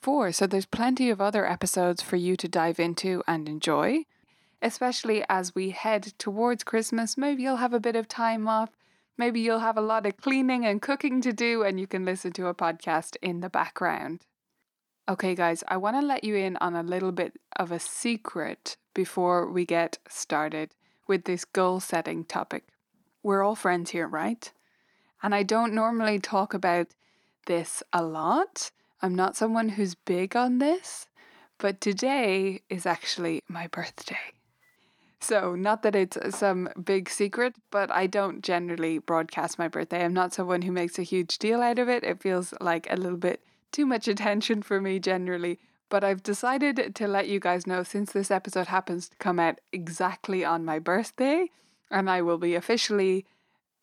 so there's plenty of other episodes for you to dive into and enjoy, especially as we head towards Christmas. Maybe you'll have a bit of time off. Maybe you'll have a lot of cleaning and cooking to do and you can listen to a podcast in the background. Okay, guys, I want to let you in on a little bit of a secret before we get started with this goal setting topic. We're all friends here, right? And I don't normally talk about this a lot. I'm not someone who's big on this, but today is actually my birthday. So, not that it's some big secret, but I don't generally broadcast my birthday. I'm not someone who makes a huge deal out of it. It feels like a little bit too much attention for me generally. But I've decided to let you guys know since this episode happens to come out exactly on my birthday and I will be officially